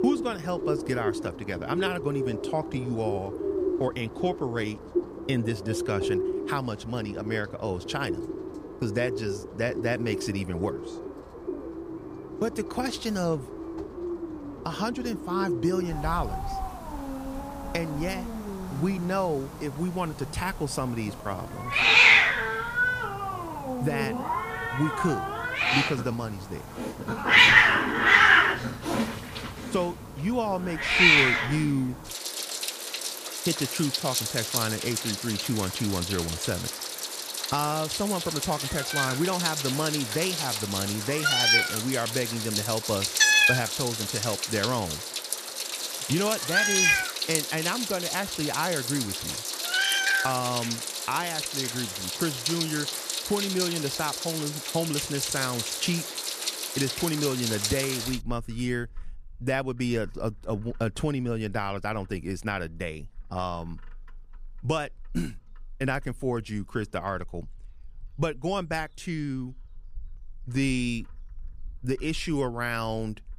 Who's going to help us get our stuff together? I'm not going to even talk to you all or incorporate in this discussion how much money America owes China cuz that just that that makes it even worse. But the question of 105 billion dollars and yet we know if we wanted to tackle some of these problems that we could because the money's there. So you all make sure you hit the truth talking text line at 833-212-1017. Uh someone from the talking text line, we don't have the money, they have the money, they have it and we are begging them to help us but have chosen to help their own. You know what? That is and and I'm going to actually I agree with you. Um I actually agree with you, Chris Jr. 20 million to stop homeless, homelessness sounds cheap it is 20 million a day week month year that would be a, a, a 20 million dollars i don't think it's not a day um, but and i can forward you chris the article but going back to the the issue around